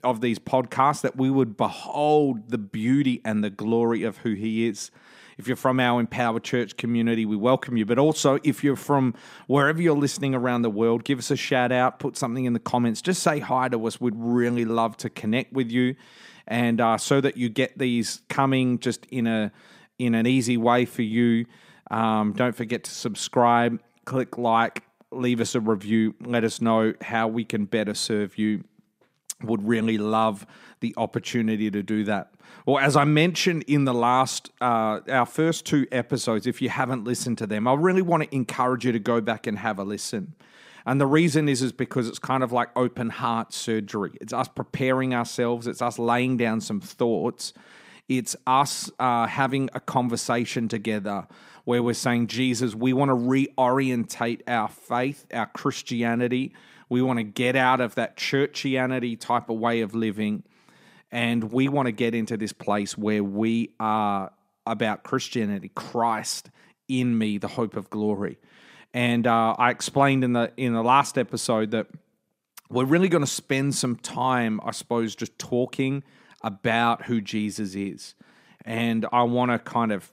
of these podcasts. That we would behold the beauty and the glory of who He is. If you're from our empowered Church community, we welcome you. But also, if you're from wherever you're listening around the world, give us a shout out. Put something in the comments. Just say hi to us. We'd really love to connect with you, and uh, so that you get these coming just in a in an easy way for you. Um, don't forget to subscribe. Click like. Leave us a review. Let us know how we can better serve you. Would really love the opportunity to do that. Well, as I mentioned in the last, uh, our first two episodes. If you haven't listened to them, I really want to encourage you to go back and have a listen. And the reason is, is because it's kind of like open heart surgery. It's us preparing ourselves. It's us laying down some thoughts. It's us uh, having a conversation together where we're saying jesus we want to reorientate our faith our christianity we want to get out of that churchianity type of way of living and we want to get into this place where we are about christianity christ in me the hope of glory and uh, i explained in the in the last episode that we're really going to spend some time i suppose just talking about who jesus is and i want to kind of